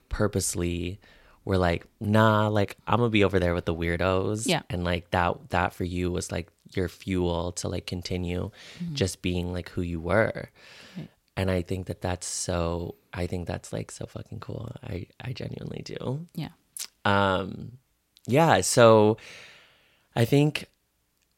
purposely were like nah like i'm gonna be over there with the weirdos yeah and like that that for you was like your fuel to like continue mm-hmm. just being like who you were. Right. And I think that that's so I think that's like so fucking cool. I I genuinely do. Yeah. Um yeah, so I think